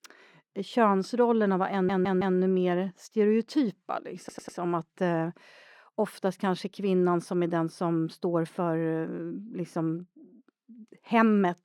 könsrollerna var ännu mer stereotypa. Liksom, att, Oftast kanske kvinnan som är den som står för liksom,